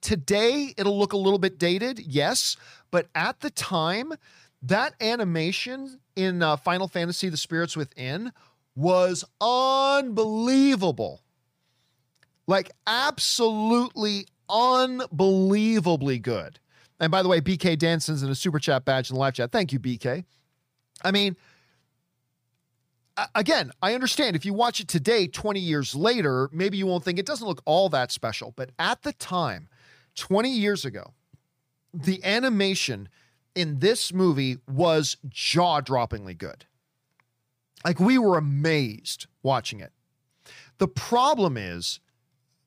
today it'll look a little bit dated, yes. But at the time, that animation in uh, Final Fantasy: The Spirits Within was unbelievable. Like, absolutely unbelievably good. And by the way, BK Danson's in a super chat badge in the live chat. Thank you, BK. I mean, again, I understand if you watch it today, 20 years later, maybe you won't think it doesn't look all that special. But at the time, 20 years ago, the animation in this movie was jaw droppingly good. Like, we were amazed watching it. The problem is,